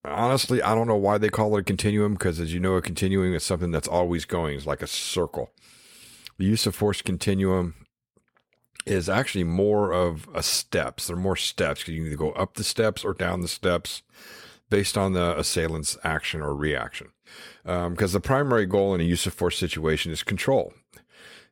honestly, I don't know why they call it a continuum because, as you know, a continuum is something that's always going, it's like a circle. The use of force continuum is actually more of a steps there are more steps you need to go up the steps or down the steps based on the assailant's action or reaction because um, the primary goal in a use of force situation is control